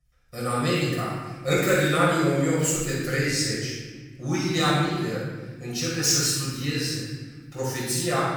în America, încă din anii 1830, William Miller începe să studieze profeția